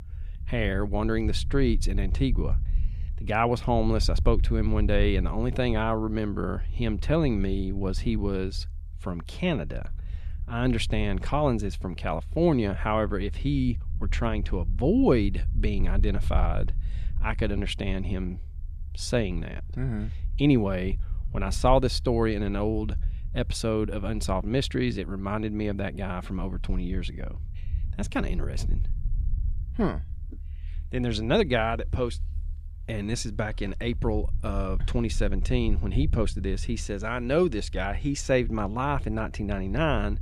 hair wandering the streets in Antigua. The guy was homeless. I spoke to him one day, and the only thing I remember him telling me was he was from Canada. I understand Collins is from California. However, if he were trying to avoid being identified, I could understand him saying that. Mm-hmm. Anyway, when I saw this story in an old episode of Unsolved Mysteries, it reminded me of that guy from over 20 years ago. That's kind of interesting. Hmm. Huh. Then there's another guy that posts. And this is back in April of twenty seventeen when he posted this. He says, I know this guy. He saved my life in nineteen ninety nine.